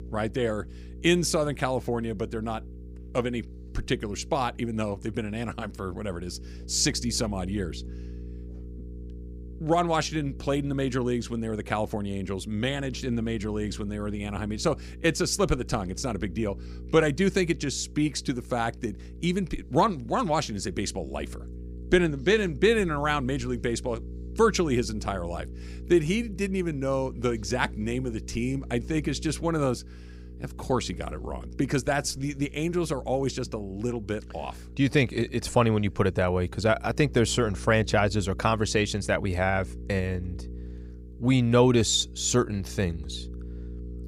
right? They are in Southern California, but they're not of any particular spot, even though they've been in Anaheim for whatever it is 60 some odd years. Ron Washington played in the major leagues when they were the California Angels, managed in the major leagues when they were the Anaheim. So it's a slip of the tongue. It's not a big deal. But I do think it just speaks to the fact that even Ron, Ron Washington is a baseball lifer. Been in, the, been, in, been in and around Major League Baseball virtually his entire life. That he didn't even know the exact name of the team, I think, is just one of those. Of course he got it wrong. Because that's the, the Angels are always just a little bit off. Do you think it's funny when you put it that way? Because I, I think there's certain franchises or conversations that we have and we notice certain things.